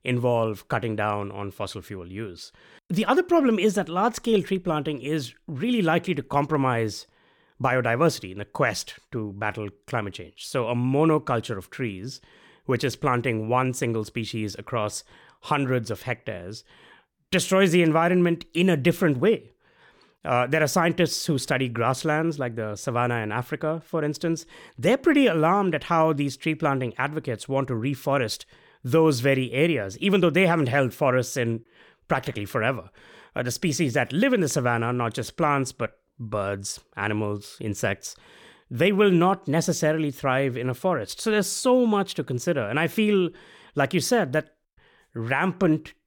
involve cutting down on fossil fuel use the other problem is that large scale tree planting is really likely to compromise biodiversity in the quest to battle climate change so a monoculture of trees which is planting one single species across hundreds of hectares destroys the environment in a different way uh, there are scientists who study grasslands like the savannah in africa for instance they're pretty alarmed at how these tree planting advocates want to reforest those very areas even though they haven't held forests in practically forever uh, the species that live in the savannah not just plants but Birds, animals, insects—they will not necessarily thrive in a forest. So there's so much to consider, and I feel, like you said, that rampant